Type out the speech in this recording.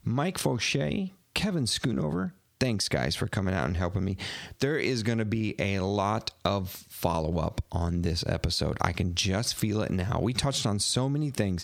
Mike Fauchet Kevin Schoonover thanks guys for coming out and helping me there is going to be a lot of follow up on this episode I can just feel it now we touched on so many things